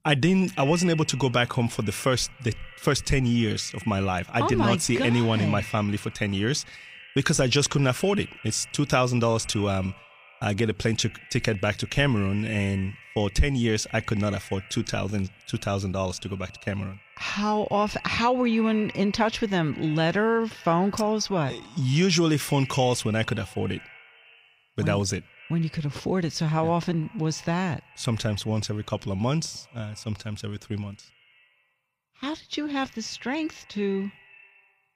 I didn't. I wasn't able to go back home for the first the first ten years of my life. I oh did not see God. anyone in my family for ten years. Because I just couldn't afford it. It's two thousand dollars to um, I get a plane t- ticket back to Cameroon, and for ten years I could not afford 2000 dollars to go back to Cameroon. How often, How were you in in touch with them? Letter, phone calls, what? Usually phone calls when I could afford it, but when, that was it. When you could afford it. So how yeah. often was that? Sometimes once every couple of months, uh, sometimes every three months. How did you have the strength to